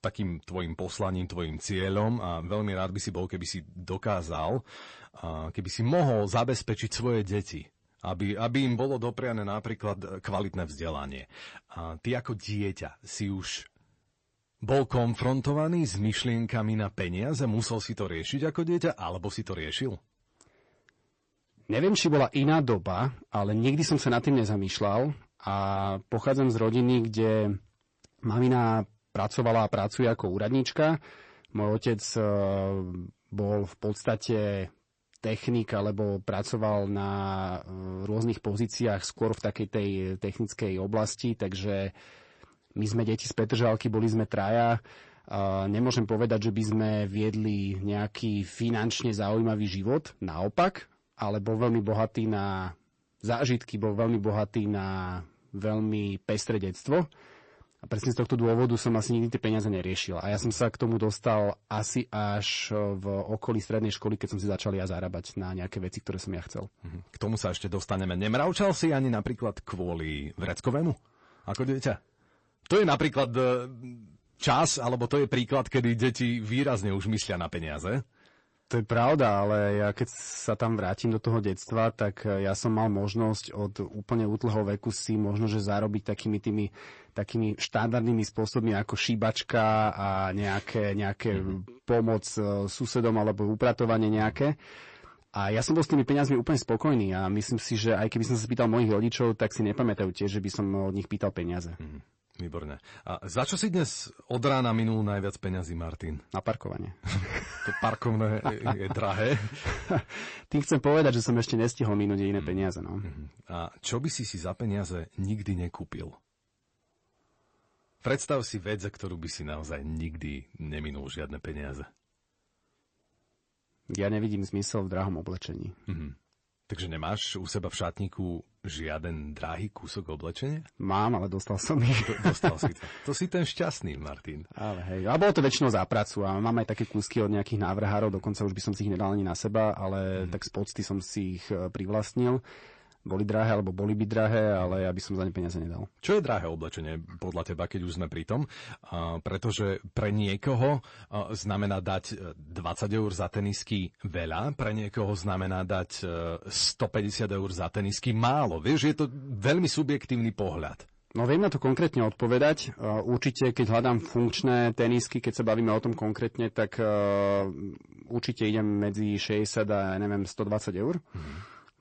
takým tvojim poslaním, tvojim cieľom a veľmi rád by si bol, keby si dokázal, keby si mohol zabezpečiť svoje deti. Aby, aby im bolo dopriané napríklad kvalitné vzdelanie. A ty ako dieťa si už bol konfrontovaný s myšlienkami na peniaze? Musel si to riešiť ako dieťa? Alebo si to riešil? Neviem, či bola iná doba, ale nikdy som sa nad tým nezamýšľal. A pochádzam z rodiny, kde mamina pracovala a pracuje ako úradnička. Môj otec bol v podstate technik alebo pracoval na rôznych pozíciách skôr v takej tej technickej oblasti, takže my sme deti z Petržalky, boli sme traja. Nemôžem povedať, že by sme viedli nejaký finančne zaujímavý život, naopak, ale bol veľmi bohatý na zážitky, bol veľmi bohatý na veľmi pestredectvo. A presne z tohto dôvodu som asi nikdy tie peniaze neriešil. A ja som sa k tomu dostal asi až v okolí strednej školy, keď som si začal ja zarábať na nejaké veci, ktoré som ja chcel. K tomu sa ešte dostaneme. Nemravčal si ani napríklad kvôli vreckovému? Ako dieťa? To je napríklad čas, alebo to je príklad, kedy deti výrazne už myslia na peniaze. To je pravda, ale ja keď sa tam vrátim do toho detstva, tak ja som mal možnosť od úplne útlho veku si možnože zarobiť takými, takými štandardnými spôsobmi ako šíbačka a nejaké, nejaké mm-hmm. pomoc susedom alebo upratovanie nejaké. A ja som bol s tými peniazmi úplne spokojný a myslím si, že aj keby som sa spýtal mojich rodičov, tak si nepamätajú tie, že by som od nich pýtal peniaze. Mm-hmm. Výborne. A za čo si dnes od rána minul najviac peňazí Martin? Na parkovanie. To parkovné je drahé. Tým chcem povedať, že som ešte nestihol minúť iné mm. peniaze. No? A čo by si si za peniaze nikdy nekúpil? Predstav si za ktorú by si naozaj nikdy neminul žiadne peniaze. Ja nevidím zmysel v drahom oblečení. Mm-hmm. Takže nemáš u seba v šatníku žiaden dráhy kúsok oblečenia? Mám, ale dostal som ich. dostal si to. to si ten šťastný, Martin. Ale hej, a bolo to väčšinou za pracu. Mám aj také kúsky od nejakých návrhárov, dokonca už by som si ich nedal ani na seba, ale hmm. tak z pocty som si ich privlastnil boli drahé alebo boli by drahé, ale ja by som za ne peniaze nedal. Čo je drahé oblečenie podľa teba, keď už sme pri pritom? Uh, pretože pre niekoho uh, znamená dať 20 eur za tenisky veľa, pre niekoho znamená dať uh, 150 eur za tenisky málo. Vieš, je to veľmi subjektívny pohľad. No viem na to konkrétne odpovedať. Uh, určite, keď hľadám funkčné tenisky, keď sa bavíme o tom konkrétne, tak uh, určite idem medzi 60 a neviem, 120 eur. Hm